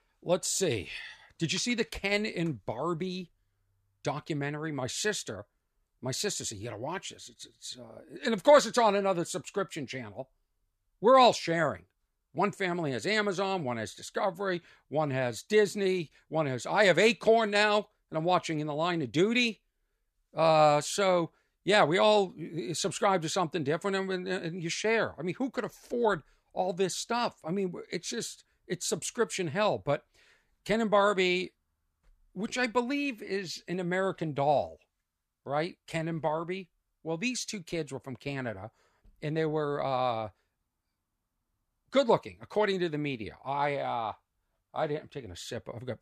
let's see did you see the ken and barbie documentary my sister my sister said you gotta watch this it's, it's uh and of course it's on another subscription channel we're all sharing one family has amazon one has discovery one has disney one has i have acorn now and i'm watching in the line of duty uh so yeah, we all subscribe to something different, and, and you share. I mean, who could afford all this stuff? I mean, it's just it's subscription hell. But Ken and Barbie, which I believe is an American doll, right? Ken and Barbie. Well, these two kids were from Canada, and they were uh, good looking, according to the media. I, uh, I didn't, I'm taking a sip. I've got